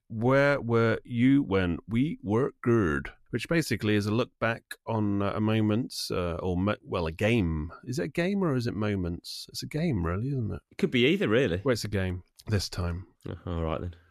where were you when we were good which basically is a look back on uh, a moment uh, or well a game is it a game or is it moments it's a game really isn't it, it could be either really where's well, a game this time, yeah, all right then.